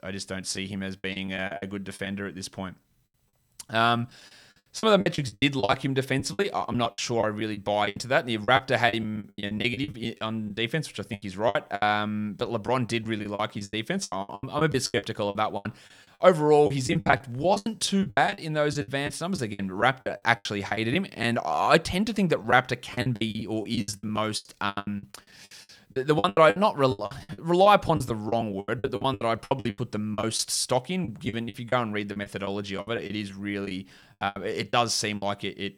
I just don't see him as being a, a good defender at this point. Um, some of the metrics did like him defensively. I'm not sure I really buy into that. The Raptor had him you know, negative on defense, which I think he's right. Um, but LeBron did really like his defense. I'm, I'm a bit skeptical of that one. Overall, his impact wasn't too bad in those advanced numbers. Again, Raptor actually hated him, and I tend to think that Raptor can be or is the most. Um, the one that I not rely, rely upon is the wrong word, but the one that I probably put the most stock in, given if you go and read the methodology of it, it is really, uh, it does seem like it, it